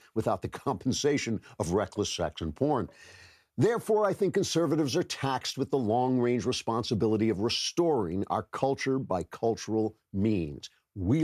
without the compensation of reckless sex and porn. Therefore, I think conservatives are taxed with the long range responsibility of restoring our culture by cultural means. We